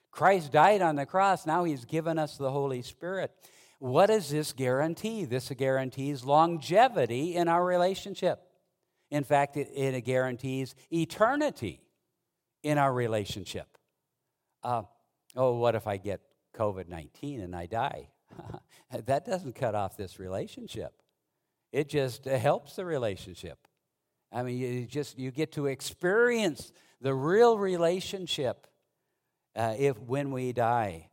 Christ died on the cross, now He's given us the Holy Spirit. What does this guarantee? This guarantees longevity in our relationship. In fact, it, it guarantees eternity in our relationship uh, oh what if i get covid-19 and i die that doesn't cut off this relationship it just helps the relationship i mean you just you get to experience the real relationship uh, if when we die